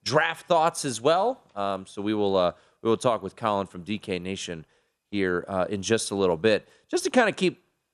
draft thoughts as well. Um, so we will uh, we will talk with Colin from DK Nation here uh, in just a little bit, just to kind of keep